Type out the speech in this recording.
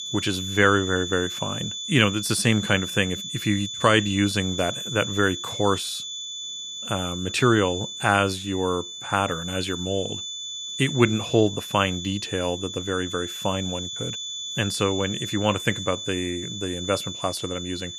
which is very very very fine you know it's the same kind of thing if, if you tried using that that very coarse uh, material as your pattern as your mold it wouldn't hold the fine detail that the very very fine one could. And so, when if you want to think about the the investment plaster that I'm using,